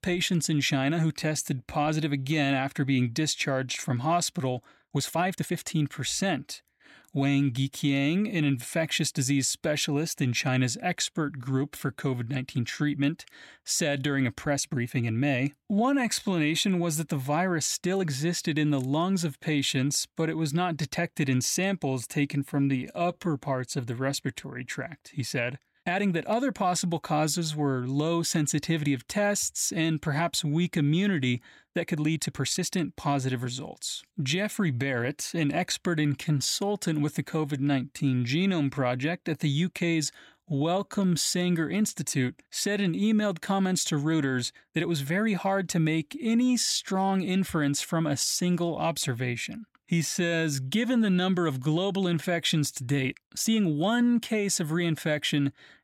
patients in China who tested positive again after being discharged from hospital was 5 to 15%. Wang Gikiang, an infectious disease specialist in China's expert group for COVID-19 treatment, said during a press briefing in May. One explanation was that the virus still existed in the lungs of patients, but it was not detected in samples taken from the upper parts of the respiratory tract, he said, adding that other possible causes were low sensitivity of tests and perhaps weak immunity. That could lead to persistent positive results. Jeffrey Barrett, an expert and consultant with the COVID-19 genome project at the UK's Wellcome Sanger Institute, said in emailed comments to Reuters that it was very hard to make any strong inference from a single observation. He says, given the number of global infections to date. Seeing one case of